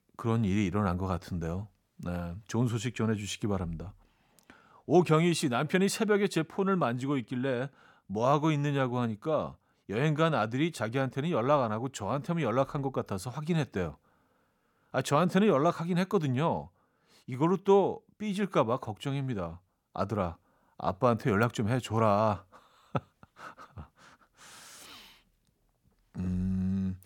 그런 일이 일어난 것 같은데요. 네 좋은 소식 전해주시기 바랍니다. 오경희 씨 남편이 새벽에 제 폰을 만지고 있길래. 뭐 하고 있느냐고 하니까 여행 간 아들이 자기한테는 연락 안 하고 저한테면 연락한 것 같아서 확인했대요. 아 저한테는 연락 하긴 했거든요. 이거를 또 삐질까봐 걱정입니다. 아들아 아빠한테 연락 좀해 줘라.